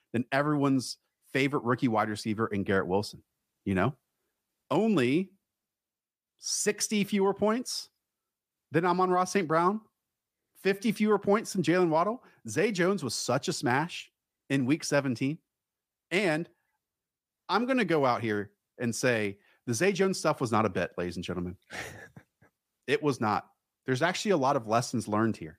than everyone's favorite rookie wide receiver in Garrett Wilson. You know, only 60 fewer points than Amon Ross St. Brown. 50 fewer points than Jalen Waddle. Zay Jones was such a smash in week 17. And I'm gonna go out here and say the Zay Jones stuff was not a bet, ladies and gentlemen. it was not. There's actually a lot of lessons learned here